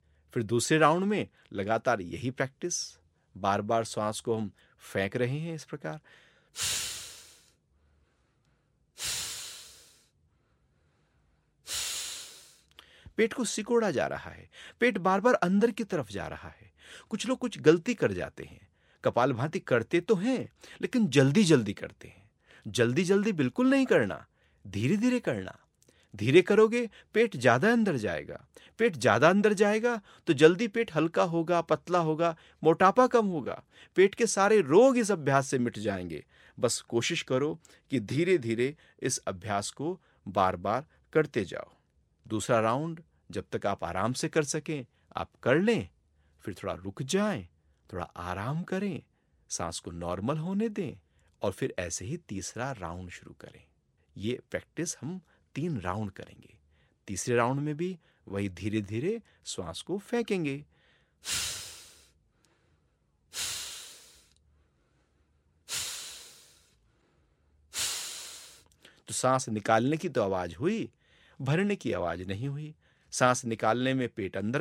फिर दूसरे राउंड में लगातार यही प्रैक्टिस बार बार सांस को हम फेंक रहे हैं इस प्रकार पेट को सिकोड़ा जा रहा है पेट बार बार अंदर की तरफ जा रहा है कुछ लोग कुछ गलती कर जाते हैं कपाल भांति करते तो हैं लेकिन जल्दी जल्दी करते हैं जल्दी जल्दी बिल्कुल नहीं करना धीरे धीरे करना धीरे करोगे पेट ज़्यादा अंदर जाएगा पेट ज़्यादा अंदर जाएगा तो जल्दी पेट हल्का होगा पतला होगा मोटापा कम होगा पेट के सारे रोग इस अभ्यास से मिट जाएंगे बस कोशिश करो कि धीरे धीरे इस अभ्यास को बार बार करते जाओ दूसरा राउंड जब तक आप आराम से कर सकें आप कर लें फिर थोड़ा रुक जाएं थोड़ा आराम करें सांस को नॉर्मल होने दें और फिर ऐसे ही तीसरा राउंड शुरू करें ये प्रैक्टिस हम तीन राउंड करेंगे तीसरे राउंड में भी वही धीरे धीरे सांस को फेंकेंगे तो सांस निकालने की तो आवाज हुई भरने की आवाज नहीं हुई सांस निकालने में पेट